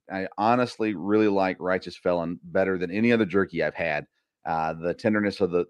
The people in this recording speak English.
I honestly really like righteous felon better than any other jerky I've had. Uh, the tenderness of